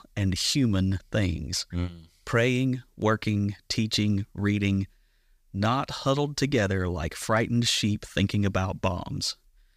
and human things. Mm. Praying, working, teaching, reading, not huddled together like frightened sheep thinking about bombs.